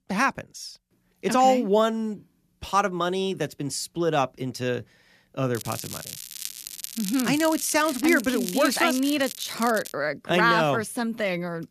happens it's okay. all one pot of money that's been split up into other pots of money mm-hmm. i know it sounds weird I'm but confused. it works for us. i need a chart or a graph or something or